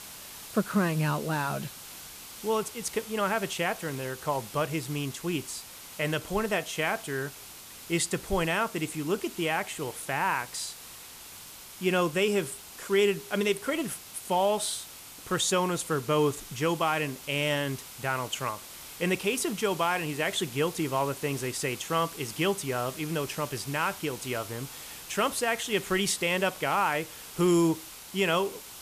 for crying out loud. Well, it's, it's, you know, I have a chapter in there called But His Mean Tweets. And the point of that chapter is to point out that if you look at the actual facts, you know, they have created, I mean, they've created false. Personas for both Joe Biden and Donald Trump. In the case of Joe Biden, he's actually guilty of all the things they say Trump is guilty of, even though Trump is not guilty of them. Trump's actually a pretty stand up guy who, you know,